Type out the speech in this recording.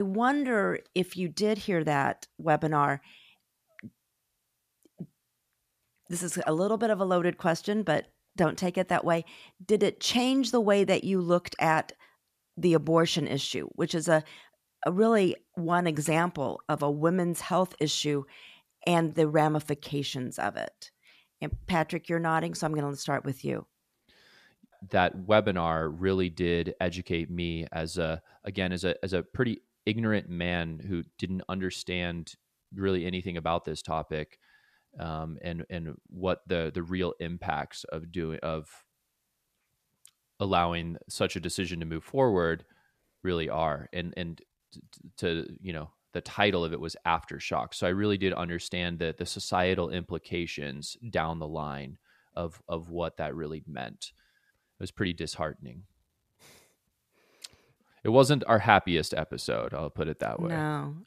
wonder if you did hear that webinar. This is a little bit of a loaded question, but don't take it that way. Did it change the way that you looked at the abortion issue, which is a a Really, one example of a women's health issue and the ramifications of it. And Patrick, you're nodding, so I'm going to start with you. That webinar really did educate me as a again as a as a pretty ignorant man who didn't understand really anything about this topic, um, and and what the the real impacts of doing of allowing such a decision to move forward really are, and and. To you know, the title of it was "Aftershock," so I really did understand that the societal implications down the line of of what that really meant It was pretty disheartening. It wasn't our happiest episode, I'll put it that way. No,